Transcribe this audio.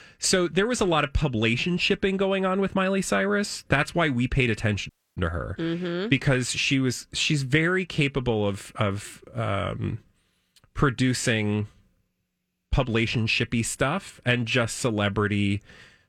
So there was a lot of publication shipping going on with Miley Cyrus. That's why we paid attention to her mm-hmm. because she was she's very capable of of um, producing publication shippy stuff and just celebrity